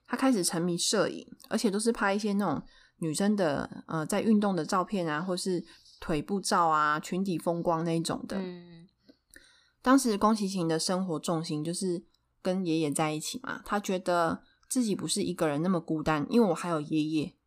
他开始沉迷摄影，而且都是拍一些那种。女生的呃，在运动的照片啊，或是腿部照啊、裙底风光那种的。嗯、当时宫崎勤的生活重心就是跟爷爷在一起嘛，他觉得自己不是一个人那么孤单，因为我还有爷爷